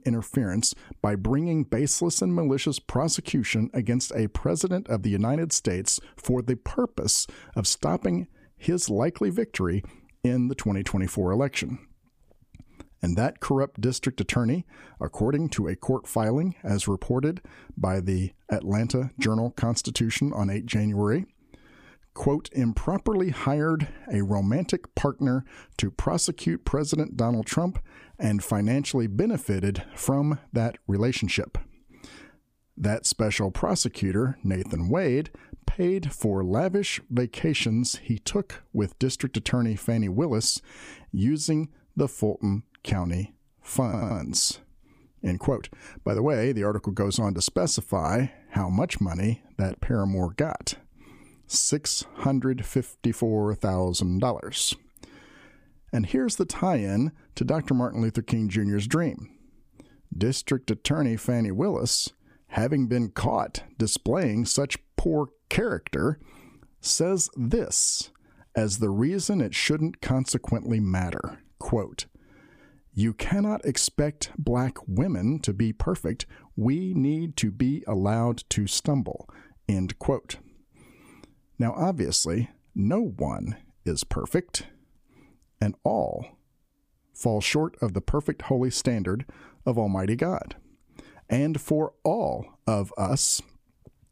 interference by bringing baseless and malicious prosecution against a president of the United States for the purpose of stopping his likely victory in the 2024 election. And that corrupt district attorney, according to a court filing as reported by the Atlanta Journal Constitution on 8 January, Quote, improperly hired a romantic partner to prosecute President Donald Trump and financially benefited from that relationship. That special prosecutor, Nathan Wade, paid for lavish vacations he took with District Attorney Fannie Willis using the Fulton County funds. End quote. By the way, the article goes on to specify how much money that paramour got. $654,000. And here's the tie in to Dr. Martin Luther King Jr.'s dream. District Attorney Fannie Willis, having been caught displaying such poor character, says this as the reason it shouldn't consequently matter quote, You cannot expect black women to be perfect. We need to be allowed to stumble. End quote. Now obviously no one is perfect and all fall short of the perfect holy standard of almighty God and for all of us